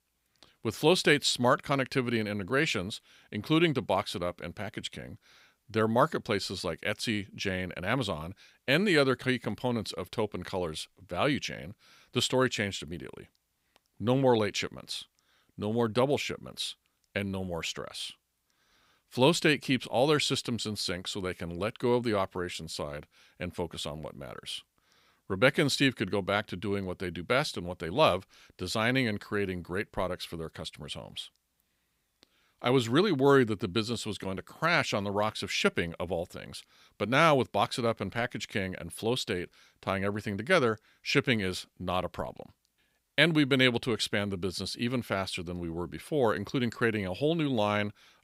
With Flowstate's smart connectivity and integrations, including to Up and Package King their marketplaces like Etsy, Jane, and Amazon and the other key components of Tope and Color's value chain, the story changed immediately. No more late shipments, no more double shipments, and no more stress. Flowstate keeps all their systems in sync so they can let go of the operations side and focus on what matters. Rebecca and Steve could go back to doing what they do best and what they love, designing and creating great products for their customers' homes. I was really worried that the business was going to crash on the rocks of shipping of all things. But now with Box It Up and Package King and Flow State tying everything together, shipping is not a problem. And we've been able to expand the business even faster than we were before, including creating a whole new line